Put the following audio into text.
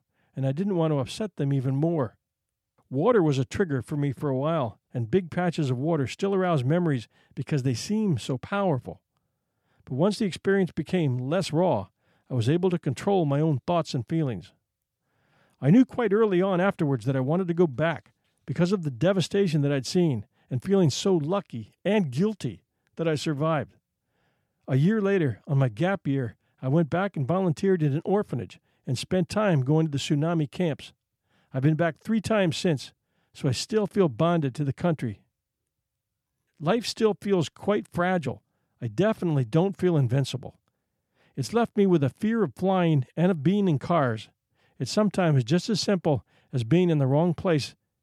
And I didn't want to upset them even more. Water was a trigger for me for a while, and big patches of water still arouse memories because they seem so powerful. But once the experience became less raw, I was able to control my own thoughts and feelings. I knew quite early on afterwards that I wanted to go back because of the devastation that I'd seen and feeling so lucky and guilty that I survived. A year later, on my gap year, I went back and volunteered in an orphanage and spent time going to the tsunami camps. I've been back 3 times since, so I still feel bonded to the country. Life still feels quite fragile. I definitely don't feel invincible. It's left me with a fear of flying and of being in cars. It's sometimes is just as simple as being in the wrong place